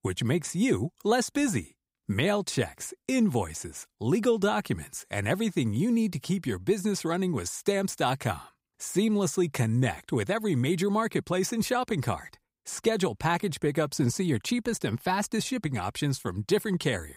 which makes you less busy. Mail checks, invoices, legal documents, and everything you need to keep your business running with Stamps.com. Seamlessly connect with every major marketplace and shopping cart. Schedule package pickups and see your cheapest and fastest shipping options from different